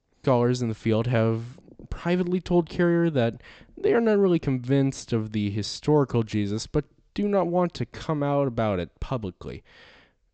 Scholars in the field have privately told Carrier that they are not really convinced of the historical Jesus, but do not want to come out about it publicly.